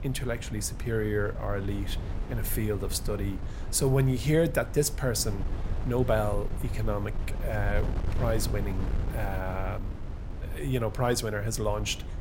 intellectually superior or elite in a field of study. So when you hear that this person, Nobel economic uh prize winning um you know, prize winner has launched